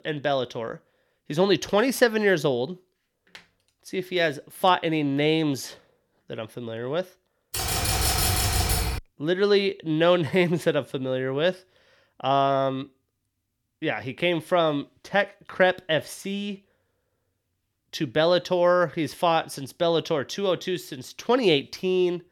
in Bellator. He's only 27 years old. Let's see if he has fought any names that I'm familiar with. Literally no names that I'm familiar with. Um yeah, he came from Tech Crep FC to Bellator. He's fought since Bellator 202 since 2018.